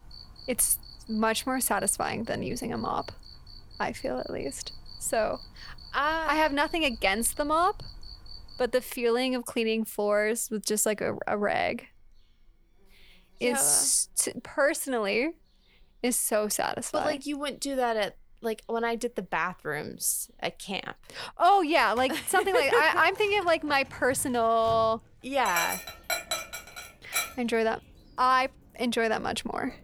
it's much more satisfying than using a mop i feel at least so uh, i have nothing against the mop but the feeling of cleaning floors with just like a, a rag yeah. Is t- personally is so satisfying. But like you wouldn't do that at like when I did the bathrooms at camp. Oh yeah. Like something like I am thinking of like my personal Yeah. I enjoy that. I enjoy that much more.